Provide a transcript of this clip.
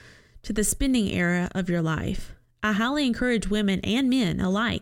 to the spending era of your life. I highly encourage women and men